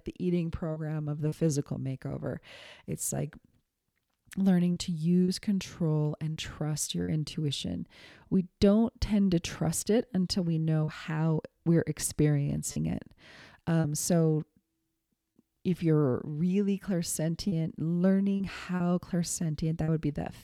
the eating program of the physical makeover it's like Learning to use control and trust your intuition. We don't tend to trust it until we know how we're experiencing it. Um, so, if you're really clairsentient, learning how clairsentient that would be—that